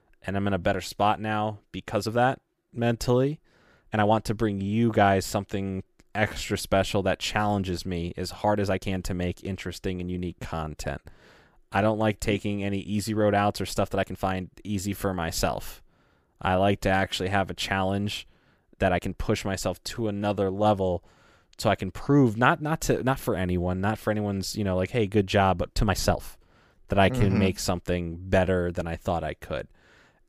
And I'm in a better spot now because of that mentally. And I want to bring you guys something extra special that challenges me as hard as I can to make interesting and unique content. I don't like taking any easy road outs or stuff that I can find easy for myself. I like to actually have a challenge that I can push myself to another level so I can prove, not, not, to, not for anyone, not for anyone's, you know, like, hey, good job, but to myself that I can mm-hmm. make something better than I thought I could